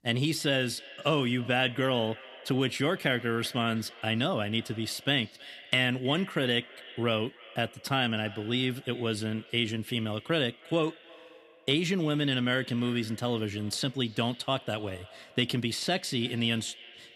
and he says, oh, you bad girl. To which your character responds, I know I need to be spanked. And one critic wrote at the time, and I believe it was an Asian female critic, quote, Asian women in American movies and television simply don't talk that way. They can be sexy in the ins-